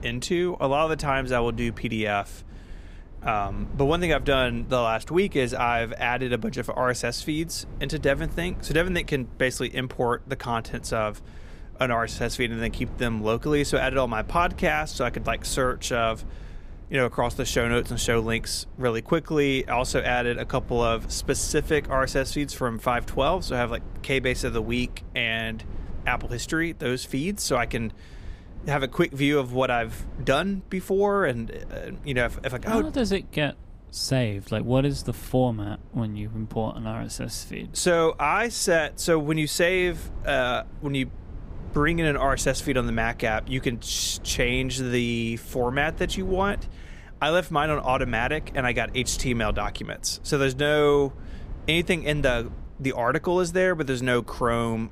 into? A lot of the times I will do PDF. Um, but one thing I've done the last week is I've added a bunch of RSS feeds into DevonThink. So DevonThink can basically import the contents of an RSS feed and then keep them locally. So I added all my podcasts so I could like search of, you know, across the show notes and show links really quickly. I also added a couple of specific RSS feeds from 512. So I have like K base of the Week and Apple history, those feeds, so I can have a quick view of what I've done before. And, uh, you know, if, if like, I go, would... how does it get saved? Like, what is the format when you import an RSS feed? So I set, so when you save, uh, when you bring in an RSS feed on the Mac app, you can ch- change the format that you want. I left mine on automatic and I got HTML documents. So there's no anything in the the article is there, but there's no Chrome